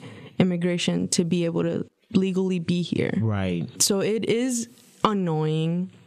immigration to be able to legally be here. Right. So it is annoying.